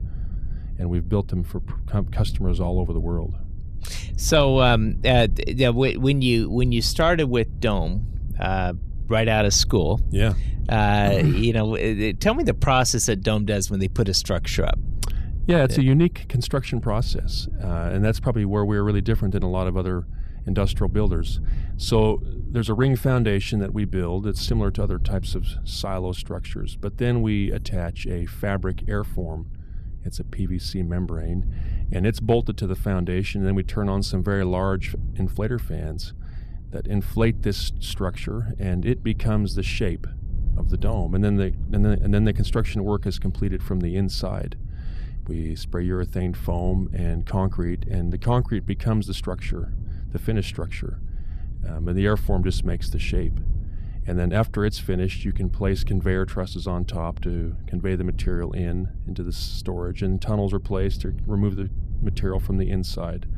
And we've built them for p- customers all over the world. So, um, uh, th- when you when you started with Dome, uh, right out of school, yeah, uh, you know, it, tell me the process that Dome does when they put a structure up. Yeah, it's yeah. a unique construction process, uh, and that's probably where we're really different than a lot of other industrial builders so there's a ring foundation that we build it's similar to other types of silo structures but then we attach a fabric air form it's a PVC membrane and it's bolted to the foundation and then we turn on some very large inflator fans that inflate this structure and it becomes the shape of the dome and then the, and, the, and then the construction work is completed from the inside. We spray urethane foam and concrete and the concrete becomes the structure. The finished structure. Um, and the air form just makes the shape. And then after it's finished, you can place conveyor trusses on top to convey the material in into the storage. And tunnels are placed to remove the material from the inside.